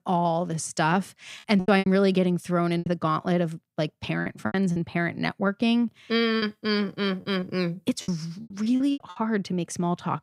all this stuff and so I'm really getting thrown into the gauntlet of like parent friends and parent networking. Mm, mm, mm, mm, mm. It's really hard to make small